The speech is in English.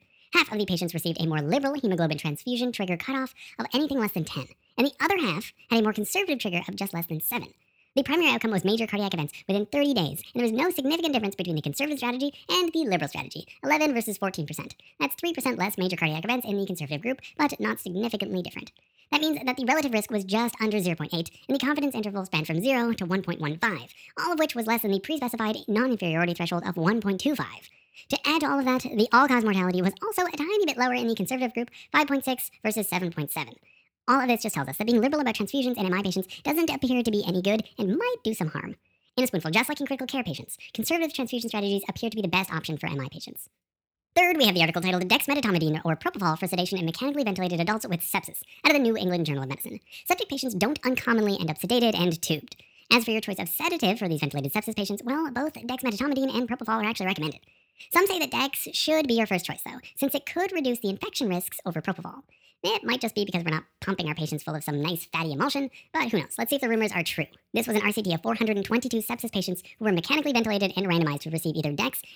Half of the patients received a more liberal hemoglobin transfusion trigger cutoff of anything less than 10. And the other half had a more conservative trigger of just less than seven. The primary outcome was major cardiac events within 30 days, and there was no significant difference between the conservative strategy and the liberal strategy 11 versus 14%. That's three percent less major cardiac events in the conservative group, but not significantly different. That means that the relative risk was just under 0.8, and the confidence interval spanned from 0 to 1.15, all of which was less than the pre specified non inferiority threshold of 1.25. To add to all of that, the all cause mortality was also a tiny bit lower in the conservative group, 5.6 versus 7.7. All of this just tells us that being liberal about transfusions in MI patients doesn't appear to be any good and might do some harm. In a spoonful, just like in critical care patients, conservative transfusion strategies appear to be the best option for MI patients. Third, we have the article titled Dexmedetomidine or Propofol for Sedation in Mechanically Ventilated Adults with Sepsis out of the New England Journal of Medicine. Septic patients don't uncommonly end up sedated and tubed. As for your choice of sedative for these ventilated sepsis patients, well, both Dexmedetomidine and Propofol are actually recommended some say that dex should be your first choice though since it could reduce the infection risks over propofol it might just be because we're not pumping our patients full of some nice fatty emulsion but who knows let's see if the rumors are true this was an RCD of 422 sepsis patients who were mechanically ventilated and randomized to receive either DEX